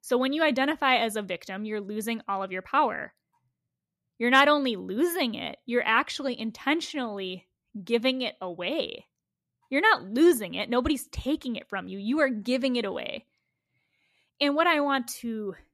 So when you identify as a victim, you're losing all of your power. You're not only losing it, you're actually intentionally giving it away. You're not losing it. Nobody's taking it from you. You are giving it away. And what I want to